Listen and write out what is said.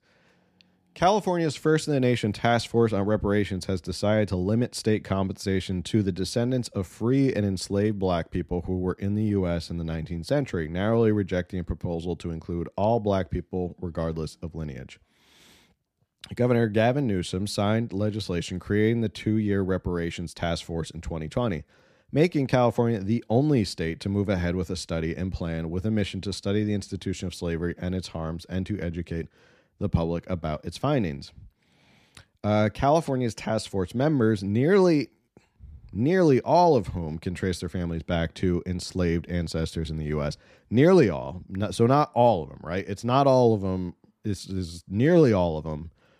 California's first in the nation task force on reparations has decided to limit state compensation to the descendants of free and enslaved black people who were in the U.S. in the 19th century, narrowly rejecting a proposal to include all black people regardless of lineage. Governor Gavin Newsom signed legislation creating the two year reparations task force in 2020, making California the only state to move ahead with a study and plan with a mission to study the institution of slavery and its harms and to educate. The public about its findings. Uh, California's task force members, nearly nearly all of whom can trace their families back to enslaved ancestors in the U.S., nearly all, so not all of them, right? It's not all of them, this is nearly all of them